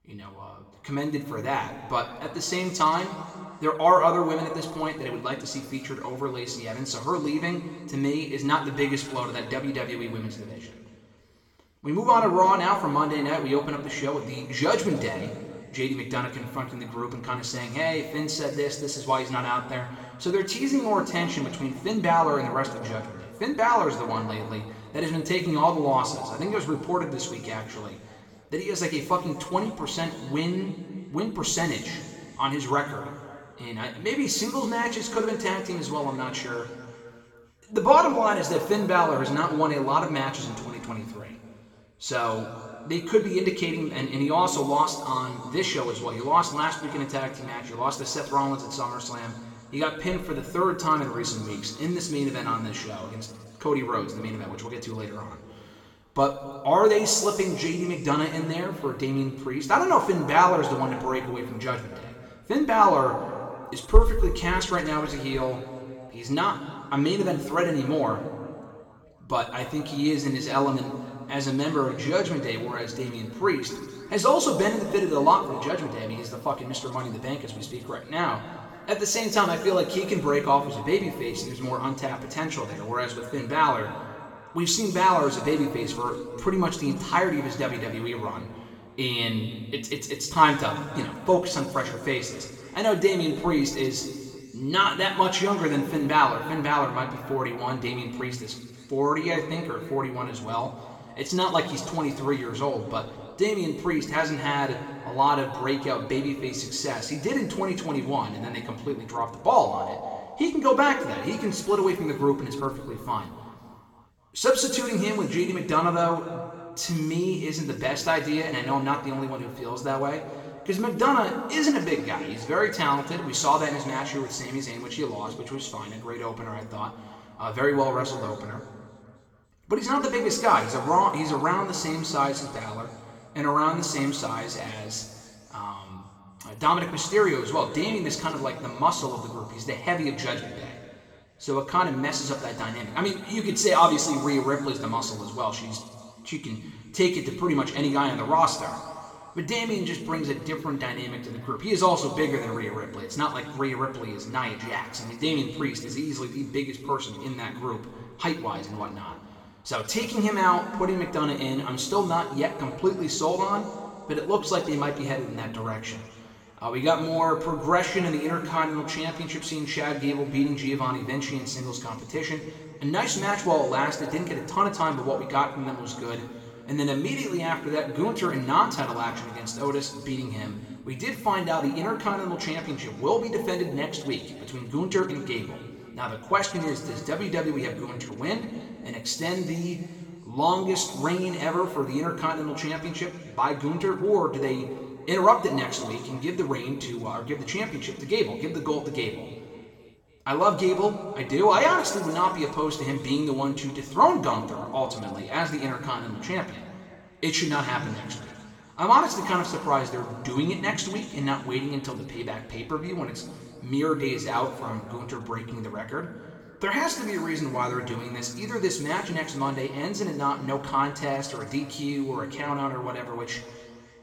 you know, uh, commended for that. But at the same time, there are other women at this point that I would like to see featured over Lacey Evans. So her leaving to me is not the biggest blow to that WWE women's division. We move on to RAW now for Monday night. We open up the show with the Judgment Day, JD McDonough confronting the group and kind of saying, "Hey, Finn said this. This is why he's not out there." So they're teasing more tension between Finn Balor and the rest of Judgment Day. Finn Balor is the one lately that has been taking all the losses. I think it was reported this week actually that he has like a fucking twenty percent win win percentage on his record, and uh, maybe singles matches could have been tag team as well. I'm not sure. The bottom line is that Finn Balor has not won a lot of matches in 2023. So they could be indicating and, and he also lost on this show as well. He lost last week in a tag team match. He lost to Seth Rollins at SummerSlam. He got pinned for the third time in recent weeks in this main event on this show against Cody Rhodes in the main event, which we'll get to later on. But are they slipping JD McDonough in there for Damian Priest? I don't know if Finn Balor is the one to break away from Judgment Day. Finn Balor is perfectly cast right now as a heel. He's not a main event threat anymore, but I think he is in his element. As a member of Judgment Day, whereas Damian Priest has also benefited a lot from Judgment Day. I mean, he's the fucking Mr. Money in the Bank as we speak right now. At the same time, I feel like he can break off as a baby face, and there's more untapped potential there. Whereas with Finn Balor, we've seen Balor as a baby face for pretty much the entirety of his WWE run, and it's it's it's time to you know focus on fresher faces. I know Damian Priest is not that much younger than Finn Balor. Finn Balor might be 41. Damian Priest is 40, I think, or 41 as well. It's not like he's 23 years old, but Damian Priest hasn't had a lot of breakout babyface success. He did in 2021, and then they completely dropped the ball on it. He can go back to that. He can split away from the group, and it's perfectly fine. Substituting him with JD McDonough, though, to me, isn't the best idea. And I know I'm not the only one who feels that way because McDonough isn't a big guy. He's very talented. We saw that in his match here with Sami Zayn, which he lost, which was fine. A great opener, I thought. A very well wrestled opener. But he's not the biggest guy. He's a raw, He's around the same size as Balor, and around the same size as um, Dominic Mysterio as well. Damian is kind of like the muscle of the group. He's the heavy of Judgment Day, so it kind of messes up that dynamic. I mean, you could say obviously Rhea Ripley is the muscle as well. She's, she can take it to pretty much any guy on the roster, but Damian just brings a different dynamic to the group. He is also bigger than Rhea Ripley. It's not like Rhea Ripley is Nia Jax. I mean, Damian Priest is easily the biggest person in that group, height-wise and whatnot. So taking him out, putting McDonough in, I'm still not yet completely sold on, but it looks like they might be headed in that direction. Uh, we got more progression in the Intercontinental Championship scene. Chad Gable beating Giovanni Vinci in singles competition. A nice match while it lasted. Didn't get a ton of time, but what we got from them was good. And then immediately after that, Gunter in non-title action against Otis, beating him. We did find out the Intercontinental Championship will be defended next week between Gunter and Gable. Now, the question is Does WWE have Gunther win and extend the longest reign ever for the Intercontinental Championship by Gunther, or do they interrupt it next week and give the reign to, or give the championship to Gable, give the gold to Gable? I love Gable. I do. I honestly would not be opposed to him being the one to dethrone Gunther ultimately as the Intercontinental Champion. It should not happen next week. I'm honestly kind of surprised they're doing it next week and not waiting until the payback pay-per-view when it's mere days out from Gunter breaking the record. There has to be a reason why they're doing this. Either this match next Monday ends in a not no contest or a DQ or a countout or whatever. Which